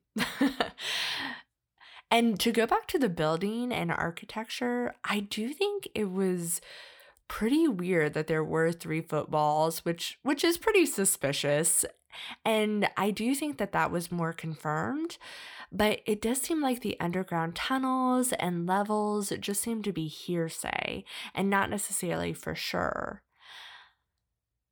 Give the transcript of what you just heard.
and to go back to the building and architecture, I do think it was pretty weird that there were three footballs, which which is pretty suspicious and i do think that that was more confirmed but it does seem like the underground tunnels and levels just seem to be hearsay and not necessarily for sure